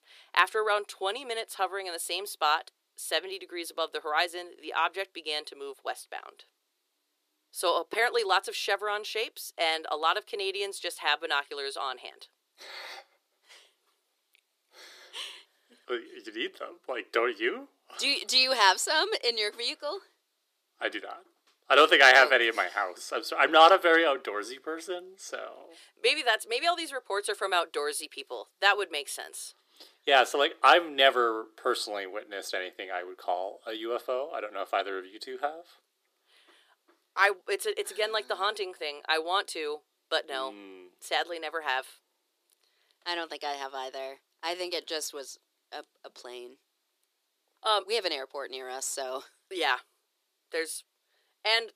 After around 20 minutes hovering in the same spot, 70 degrees above the horizon, the object began to move westbound. So, apparently, lots of chevron shapes, and a lot of Canadians just have binoculars on hand. you need them, like, don't you? Do Do you have some in your vehicle? I do not. I don't think I have any in my house. I'm so, I'm not a very outdoorsy person, so maybe that's maybe all these reports are from outdoorsy people. That would make sense. Yeah. So, like, I've never personally witnessed anything I would call a UFO. I don't know if either of you two have. I it's a, it's again like the haunting thing. I want to, but no, mm. sadly, never have. I don't think I have either. I think it just was a, a plane. Um, we have an airport near us, so yeah. There's and